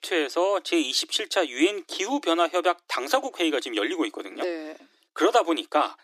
제 27차 유엔 기후 변화 협약 당사국 회의가 지금 열리고 있거든요. 네. 그러다 보니까